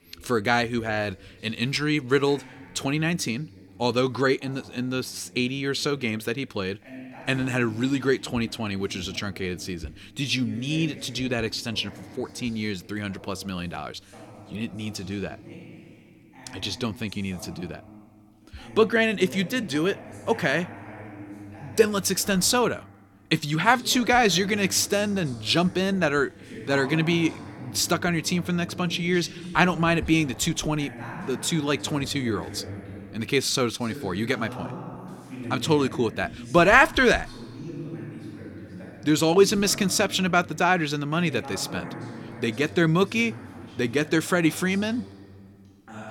For a guy who had an injury riddled 2019, although great in the, in the 80 or so games that he played and then had a really great 2020 which was a truncated season did you need to do that extension for 14 years 300 plus million dollars you didn't need to do that i just don't think you needed to do that but granted if you did do it okay then let's extend soto if you have two guys you're going to extend and jump in that are that are going to be stuck on your team for the next bunch of years i don't mind it being the 220 the two like 22 year olds in the case of soto 24 you get my point I'm totally cool with that, but after that, there's always a misconception about the Dodgers and the money that they spent. They get their Mookie, they get their Freddie Freeman,